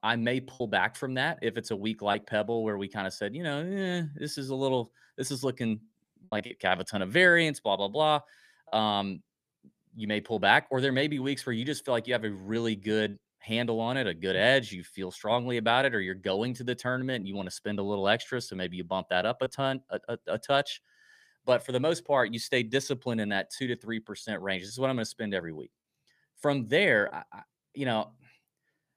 I may pull back from that if it's a week like Pebble, where we kind of said, you know, eh, this is a little, this is looking like it have kind of a ton of variance, blah blah blah. Um, you may pull back, or there may be weeks where you just feel like you have a really good. Handle on it, a good edge. You feel strongly about it, or you're going to the tournament. And you want to spend a little extra, so maybe you bump that up a ton, a, a, a touch. But for the most part, you stay disciplined in that two to three percent range. This is what I'm going to spend every week. From there, I, you know,